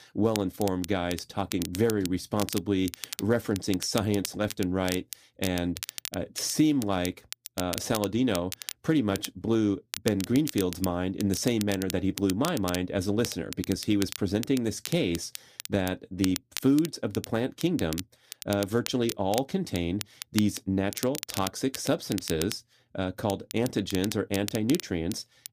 well informed guys talking very responsibly referencing science left and right and uh, it seem like uh, Saladino pretty much blew Ben Greenfield's mind in the same manner that he blew my mind as a listener, because he was presenting this case that the foods of the plant kingdom uh, virtually all contain these natural toxic substances. Uh, called antigens or anti-nutrients,